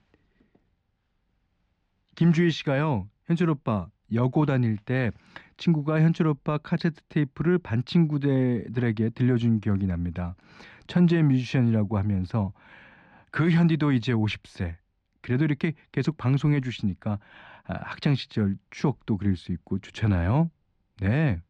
김주희 씨가요, 현철 오빠 여고 다닐 때 친구가 현철 오빠 카세트 테이프를 반친구들에게 들려준 기억이 납니다. 천재 뮤지션이라고 하면서 그 현디도 이제 50세. 그래도 이렇게 계속 방송해 주시니까 학창시절 추억도 그릴 수 있고 좋잖아요. 네,